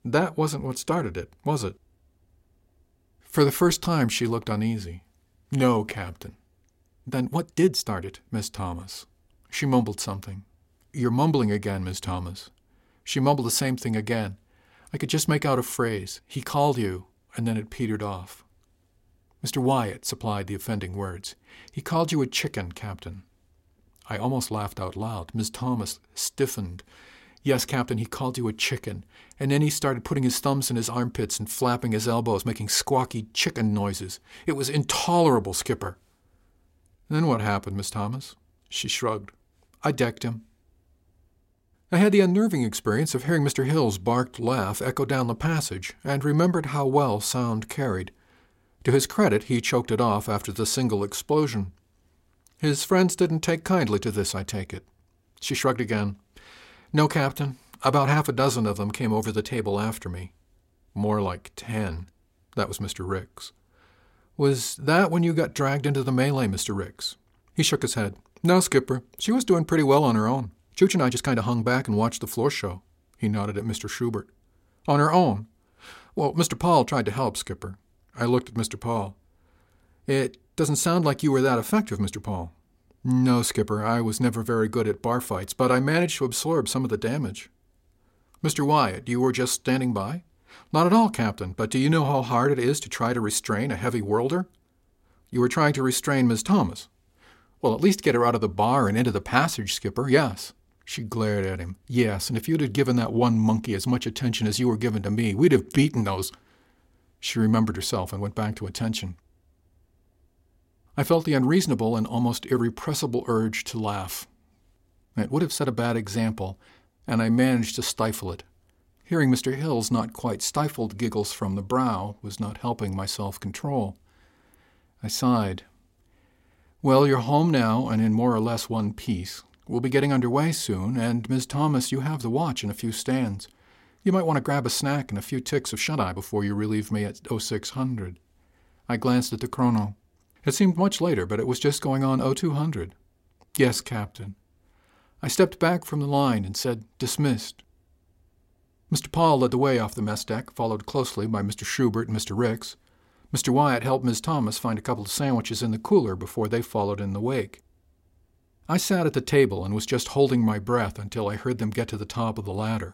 That wasn't what started it, was it? For the first time, she looked uneasy. No, Captain. Then what did start it, Miss Thomas? She mumbled something. You're mumbling again, Miss Thomas. She mumbled the same thing again. I could just make out a phrase. He called you, and then it petered off. Mr. Wyatt supplied the offending words. He called you a chicken, Captain. I almost laughed out loud. Miss Thomas stiffened. Yes, Captain, he called you a chicken, and then he started putting his thumbs in his armpits and flapping his elbows, making squawky chicken noises. It was intolerable, Skipper. And then what happened, Miss Thomas? She shrugged. I decked him. I had the unnerving experience of hearing Mr. Hill's barked laugh echo down the passage and remembered how well sound carried. To his credit, he choked it off after the single explosion. His friends didn't take kindly to this, I take it. She shrugged again. No, Captain. About half a dozen of them came over the table after me. More like ten. That was Mr. Ricks. Was that when you got dragged into the melee, Mr. Ricks? He shook his head. No, Skipper. She was doing pretty well on her own. Chooch and I just kinda hung back and watched the floor show. He nodded at Mr. Schubert. On her own? Well, Mr. Paul tried to help, Skipper. I looked at Mr. Paul. It doesn't sound like you were that effective, Mr. Paul. "no, skipper. i was never very good at bar fights, but i managed to absorb some of the damage." "mr. wyatt, you were just standing by?" "not at all, captain. but do you know how hard it is to try to restrain a heavy worlder?" "you were trying to restrain miss thomas?" "well, at least get her out of the bar and into the passage, skipper." "yes." she glared at him. "yes. and if you'd have given that one monkey as much attention as you were given to me, we'd have beaten those she remembered herself and went back to attention. I felt the unreasonable and almost irrepressible urge to laugh. It would have set a bad example, and I managed to stifle it. Hearing Mister Hill's not quite stifled giggles from the brow was not helping my self-control. I sighed. Well, you're home now and in more or less one piece. We'll be getting under way soon. And Miss Thomas, you have the watch and a few stands. You might want to grab a snack and a few ticks of shut-eye before you relieve me at o six hundred. I glanced at the chrono it seemed much later, but it was just going on o two hundred. yes, captain. i stepped back from the line and said, "dismissed." mr. paul led the way off the mess deck, followed closely by mr. schubert and mr. ricks. mr. wyatt helped miss thomas find a couple of sandwiches in the cooler before they followed in the wake. i sat at the table and was just holding my breath until i heard them get to the top of the ladder.